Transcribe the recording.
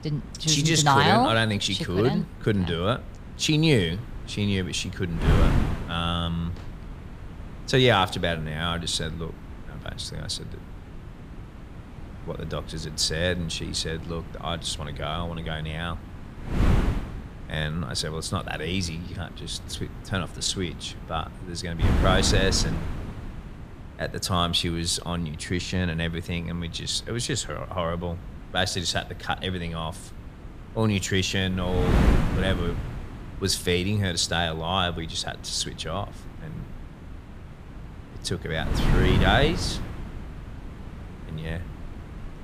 didn't… She, she just denial. couldn't. I don't think she, she could. Couldn't, couldn't yeah. do it. She knew. She knew but she couldn't do it. Um, so, yeah, after about an hour I just said, look, you know, basically I said that what the doctors had said and she said, look, I just want to go. I want to go now. And I said, well, it's not that easy. You can't just switch, turn off the switch but there's going to be a process and… At the time she was on nutrition and everything, and we just, it was just horrible. Basically, just had to cut everything off. All nutrition, all whatever was feeding her to stay alive, we just had to switch off. And it took about three days. And yeah,